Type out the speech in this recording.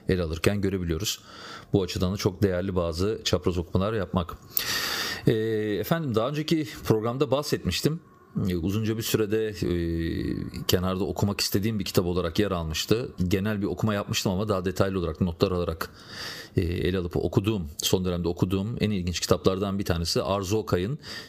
el alırken görebiliyoruz. Bu açıdan da çok değerli bazı çapraz okumalar yapmak. Ee, efendim daha önceki programda bahsetmiştim. Uzunca bir sürede e, kenarda okumak istediğim bir kitap olarak yer almıştı. Genel bir okuma yapmıştım ama daha detaylı olarak notlar alarak e, ele alıp okuduğum Son dönemde okuduğum en ilginç kitaplardan bir tanesi Arzu Oka'yın